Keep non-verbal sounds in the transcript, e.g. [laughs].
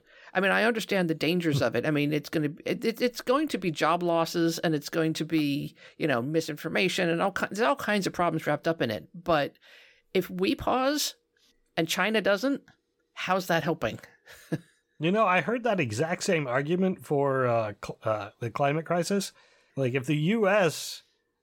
I mean, I understand the dangers [laughs] of it. I mean, it's going it, to it, it's going to be job losses, and it's going to be you know misinformation and all kinds all kinds of problems wrapped up in it. But if we pause, and China doesn't, how's that helping? [laughs] you know, I heard that exact same argument for uh, cl- uh, the climate crisis. Like, if the U.S.